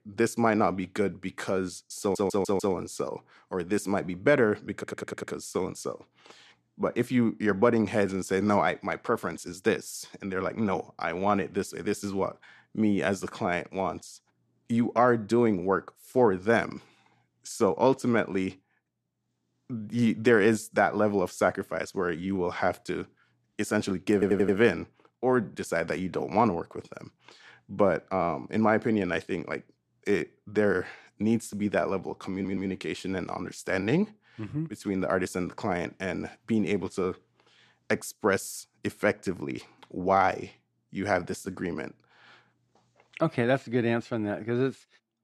this might not be good because so and so, or this might be better because so and so. But if you you're butting heads and say, no, I, my preference is this, and they're like, no, I want it this way. This is what me as the client wants. You are doing work for them, so ultimately, the, there is that level of sacrifice where you will have to essentially give in. Or decide that you don't want to work with them, but um, in my opinion, I think like it there needs to be that level of communication and understanding mm-hmm. between the artist and the client, and being able to express effectively why you have this agreement. Okay, that's a good answer on that because it's